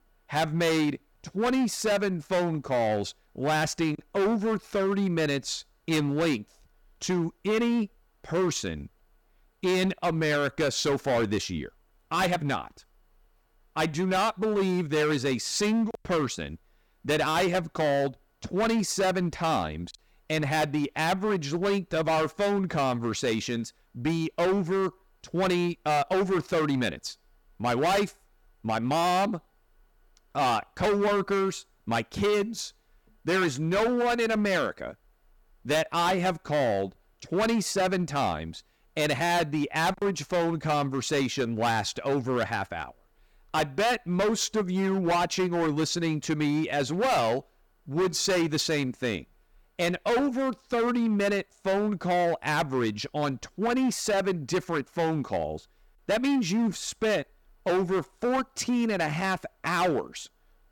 have made 27 phone calls lasting over 30 minutes in length to any person in America so far this year? I have not. I do not believe there is a single person that I have called 27 times and had the average length of our phone conversations be over 20, uh, over thirty minutes? My wife, my mom, uh, coworkers, my kids. There is no one in America that I have called twenty-seven times and had the average phone conversation last over a half hour. I bet most of you watching or listening to me as well would say the same thing an over 30 minute phone call average on 27 different phone calls that means you've spent over 14 and a half hours